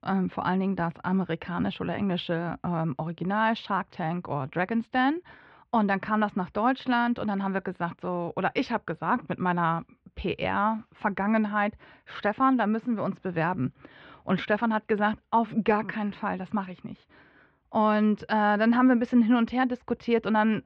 vor allen Dingen das amerikanische oder englische ähm, Original Shark Tank oder Dragons Den und dann kam das nach Deutschland und dann haben wir gesagt, so oder ich habe gesagt mit meiner PR, Vergangenheit, Stefan, da müssen wir uns bewerben. Und Stefan hat gesagt, auf gar keinen Fall, das mache ich nicht. Und äh, dann haben wir ein bisschen hin und her diskutiert und dann